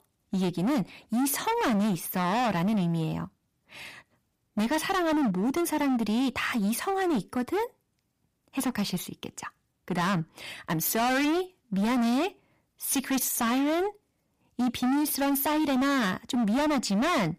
이 얘기는 이성 안에 있어라는 의미예요. 내가 사랑하는 모든 사람들이 다이성 안에 있거든. 해석하실 수 있겠죠. 그다음 I'm sorry 미안해. Secret siren, 이 비밀스런 사이렌아, 좀 미안하지만,